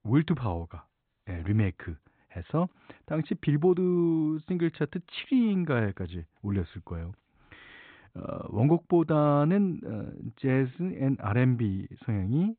윌트 파워가 네, 리메이크 해서 당시 빌보드 싱글 차트 7위인가에까지 올렸을 거예요. 어, 원곡보다는 재즈& 어, R&B 성향이